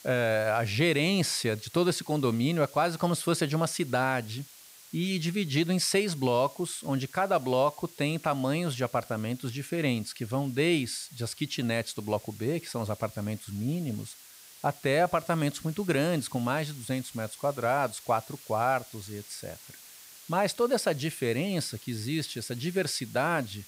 É, a gerência de todo esse condomínio é quase como se fosse de uma cidade, e dividido em seis blocos, onde cada bloco tem tamanhos de apartamentos diferentes, que vão desde as kitnets do bloco B, que são os apartamentos mínimos, até apartamentos muito grandes, com mais de 200 metros quadrados, quatro quartos e etc. Mas toda essa diferença que existe, essa diversidade